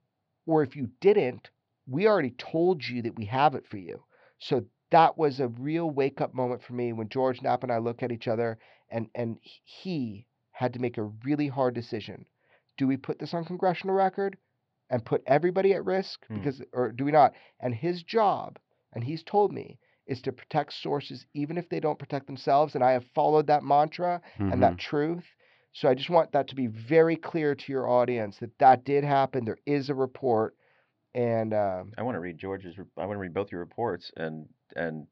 or if you didn't, we already told you that we have it for you, so that was a real wake up moment for me. When George Knapp and I look at each other, and and he had to make a really hard decision: do we put this on congressional record and put everybody at risk mm. because, or do we not? And his job, and he's told me, is to protect sources even if they don't protect themselves. And I have followed that mantra mm-hmm. and that truth. So I just want that to be very clear to your audience that that did happen. There is a report. And um, I want to read George's. I want to read both your reports. And and